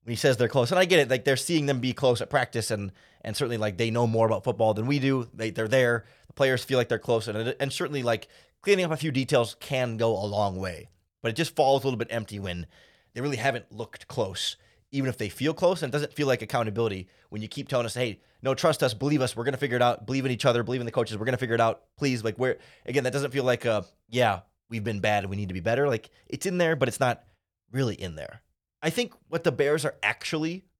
when He says they're close, and I get it. Like they're seeing them be close at practice, and and certainly like they know more about football than we do. They, they're there. The players feel like they're close, and and certainly like cleaning up a few details can go a long way. But it just falls a little bit empty when they really haven't looked close, even if they feel close. And it doesn't feel like accountability when you keep telling us, "Hey, no, trust us, believe us, we're gonna figure it out. Believe in each other, believe in the coaches, we're gonna figure it out." Please, like, we're again, that doesn't feel like, a, "Yeah, we've been bad, we need to be better." Like it's in there, but it's not really in there. I think what the Bears are actually